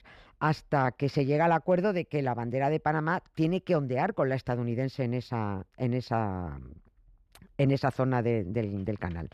hasta que se llega al acuerdo de que la bandera de Panamá tiene que ondear con la estadounidense en esa, en esa en Esa zona de, de, del, del canal,